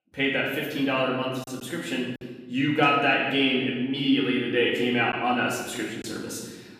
paid that fifteen dollar a month subscription, you got that game immediately the day it came out on that subscription service.